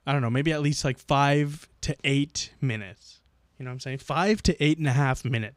i don't know maybe at least like five to eight minutes you know what i'm saying five to eight and a half